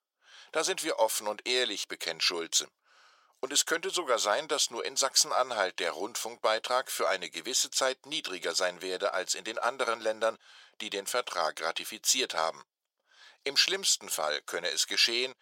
Da sind wir offen und ehrlich, bekennt Schulze. Und es könnte sogar sein, dass nur in Sachsen-Anhalt der Rundfunkbeitrag für eine gewisse Zeit niedriger sein werde als in den anderen Ländern, die den Vertrag ratifiziert haben. Im schlimmsten Fall könne es geschehen,